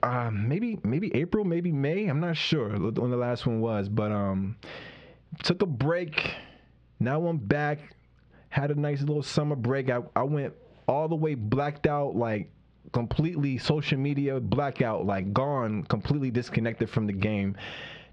maybe maybe April, maybe May. I'm not sure when the last one was, but um took a break. Now I'm back, had a nice little summer break. I, I went all the way blacked out, like completely social media blackout, like gone, completely disconnected from the game